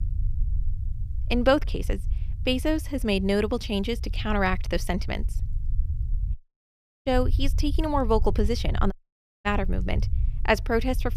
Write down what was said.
In both cases Bezos has made notable changes to counteract those sentiments. show he is taking a more vocal position on the Matter movement, as protests for